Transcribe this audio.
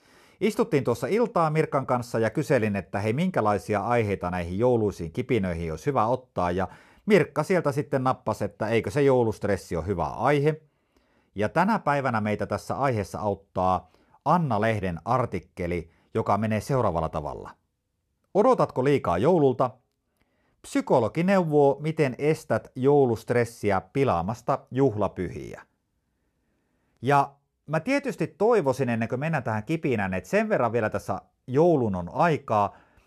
Istuttiin tuossa iltaa Mirkan kanssa ja kyselin, että hei minkälaisia aiheita näihin jouluisiin kipinöihin olisi hyvä ottaa. Ja Mirkka sieltä sitten nappasi, että eikö se joulustressi ole hyvä aihe. Ja tänä päivänä meitä tässä aiheessa auttaa Anna-lehden artikkeli, joka menee seuraavalla tavalla. Odotatko liikaa joululta? Psykologi neuvoo, miten estät joulustressiä pilaamasta juhlapyhiä. Ja mä tietysti toivoisin, ennen kuin mennään tähän kipinään, että sen verran vielä tässä joulun on aikaa,